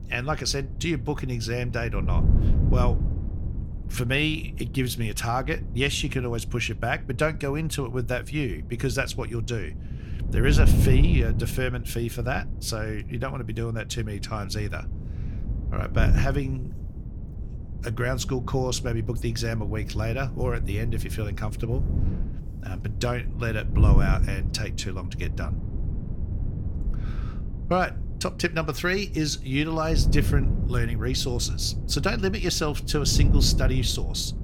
And like I said, do you book an exam date or not? Well, for me, it gives me a target. Yes, you can always push it back, but don't go into it with that view because that's what you'll do. There is a fee, a deferment fee for that. So you don't want to be doing that too many times either. All right. But having. A ground school course, maybe book the exam a week later or at the end if you're feeling comfortable. Um, but don't let it blow out and take too long to get done. All right, top tip number three is utilize different learning resources. So don't limit yourself to a single study source.